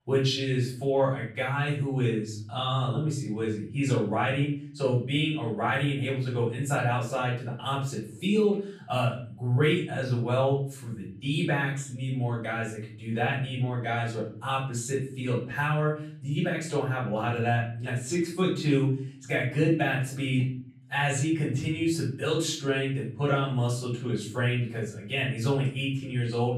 which is for a guy who is, uh, let me see, what is he? He's a righty, so being a righty and able to go inside outside to the opposite field, uh, great as well for the D backs to need more guys that could do that, need more guys with opposite field power. The backs don't have a lot of that. You got six foot two, he's got good bat speed. As he continues to build strength and put on muscle to his frame, because again, he's only 18 years old,